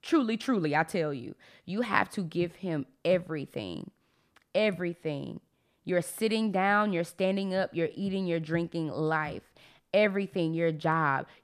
truly, truly, I tell you, you have to give him everything. Everything. You're sitting down, you're standing up, you're eating, you're drinking life. Everything, your job,